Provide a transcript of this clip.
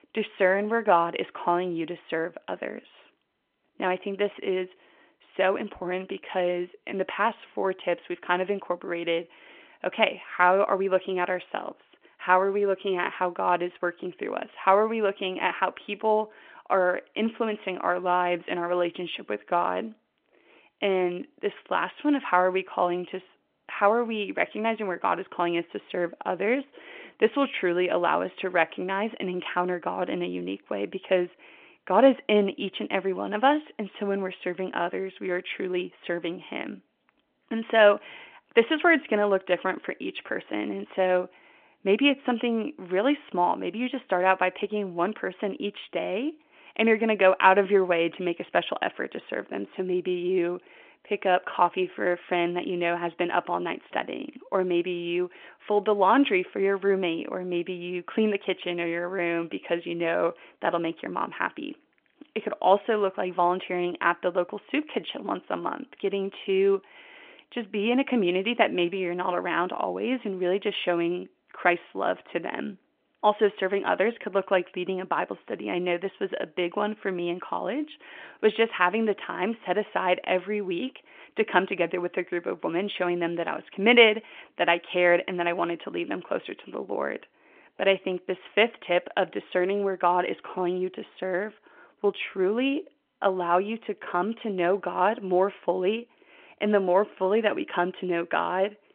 discern where God is calling you to serve others. Now I think this is so important because in the past four tips we've kind of incorporated okay, how are we looking at ourselves? How are we looking at how God is working through us? How are we looking at how people are influencing our lives and our relationship with God? And this last one of how are we calling to s- how are we recognizing where God is calling us to serve others? This will truly allow us to recognize and encounter God in a unique way because God is in each and every one of us. And so when we're serving others, we are truly serving Him. And so this is where it's going to look different for each person. And so maybe it's something really small. Maybe you just start out by picking one person each day. And you're going to go out of your way to make a special effort to serve them. So maybe you pick up coffee for a friend that you know has been up all night studying, or maybe you fold the laundry for your roommate, or maybe you clean the kitchen or your room because you know that'll make your mom happy. It could also look like volunteering at the local soup kitchen once a month, getting to just be in a community that maybe you're not around always and really just showing Christ's love to them also serving others could look like leading a bible study i know this was a big one for me in college was just having the time set aside every week to come together with a group of women showing them that i was committed that i cared and that i wanted to lead them closer to the lord but i think this fifth tip of discerning where god is calling you to serve will truly allow you to come to know god more fully and the more fully that we come to know god